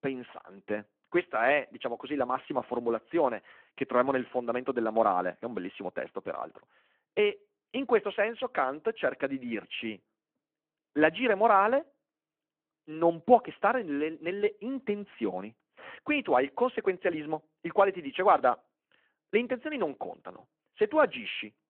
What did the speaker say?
pensante. Questa è, diciamo così, la massima formulazione che troviamo nel Fondamento della Morale, che è un bellissimo testo, peraltro. E in questo senso Kant cerca di dirci, l'agire morale non può che stare nelle, nelle intenzioni. Quindi tu hai il conseguenzialismo, il quale ti dice, guarda, le intenzioni non contano. Se tu agisci